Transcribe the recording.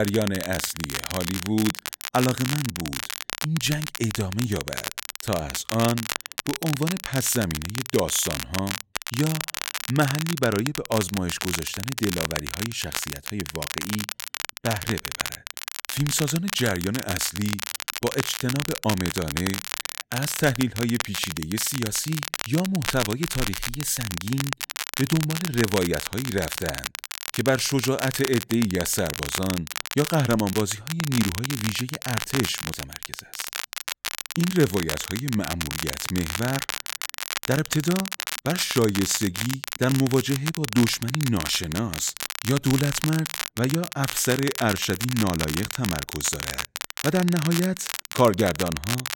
اصلی هالیوود علاقه من بود این جنگ ادامه یابد تا از آن به عنوان پس زمینه داستان ها یا محلی برای به آزمایش گذاشتن دلاوری های شخصیت های واقعی بهره ببرد. فیلمسازان جریان اصلی با اجتناب آمدانه از تحلیل های پیچیده سیاسی یا محتوای تاریخی سنگین به دنبال روایت هایی رفتند که بر شجاعت عدهای یا سربازان یا قهرمان های نیروهای ویژه ارتش متمرکز است. این روایت های معمولیت محور در ابتدا بر شایستگی در مواجهه با دشمنی ناشناس یا دولتمرد و یا افسر ارشدی نالایق تمرکز دارد و در نهایت کارگردان